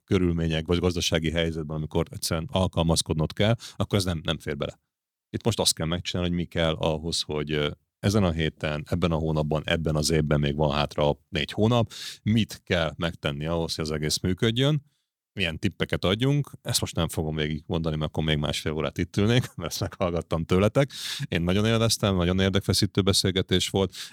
körülmények vagy gazdasági helyzetben, amikor egyszerűen alkalmazkodnod kell, akkor ez nem, nem fér bele. Itt most azt kell megcsinálni, hogy mi kell ahhoz, hogy ezen a héten, ebben a hónapban, ebben az évben még van hátra a négy hónap, mit kell megtenni ahhoz, hogy az egész működjön, milyen tippeket adjunk, ezt most nem fogom végig mondani, mert akkor még másfél órát itt ülnék, mert ezt meghallgattam tőletek. Én nagyon élveztem, nagyon érdekfeszítő beszélgetés volt,